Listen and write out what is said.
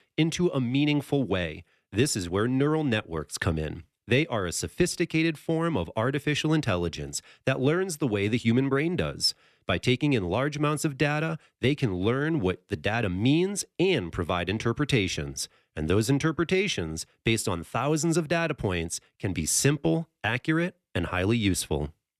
into a meaningful way. This is where neural networks come in. They are a sophisticated form of artificial intelligence that learns the way the human brain does. By taking in large amounts of data, they can learn what the data means and provide interpretations. And those interpretations, based on thousands of data points, can be simple, accurate, and highly useful.